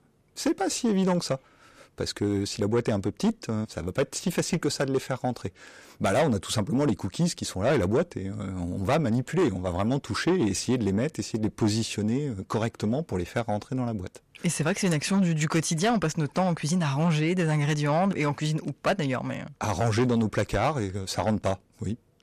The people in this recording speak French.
c'est pas si évident que ça Parce que si la boîte est un peu petite, ça va pas être si facile que ça de les faire rentrer. Bah là, on a tout simplement les cookies qui sont là et la boîte, et on va manipuler, on va vraiment toucher et essayer de les mettre, essayer de les positionner correctement pour les faire rentrer dans la boîte. Et c'est vrai que c'est une action du du quotidien, on passe notre temps en cuisine à ranger des ingrédients, et en cuisine ou pas d'ailleurs, mais... À ranger dans nos placards, et ça rentre pas.